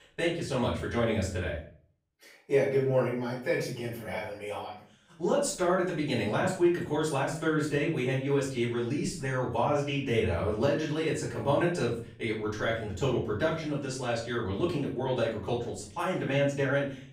thank you so much for joining us today. Yeah, good morning, Mike. Thanks again for having me on. Let's start at the beginning. Last week, of course, last Thursday, we had USDA release their WASD data. Allegedly, it's a component of we're tracking the total production of this last year. We're looking at world agricultural supply and demands. Darren,